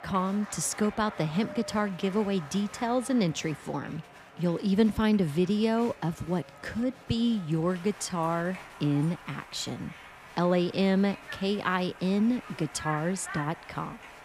to scope out the hemp guitar giveaway details and entry form. You'll even find a video of what could be your guitar in action. L A M K I N guitars.com.